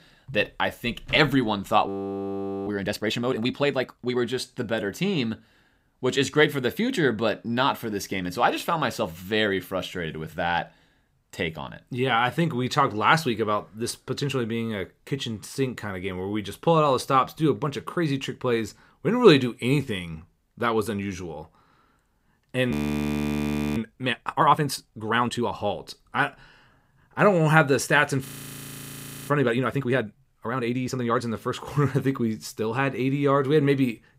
That I think everyone thought we were in desperation mode, and we played like we were just the better team, which is great for the future, but not for this game. And so I just found myself very frustrated with that take on it. Yeah, I think we talked last week about this potentially being a kitchen sink kind of game where we just pull out all the stops, do a bunch of crazy trick plays. We didn't really do anything that was unusual, and man, our offense ground to a halt. I I don't have the stats in front of me, but you know, I think we had around 80 something yards in the first quarter i think we still had 80 yards we had maybe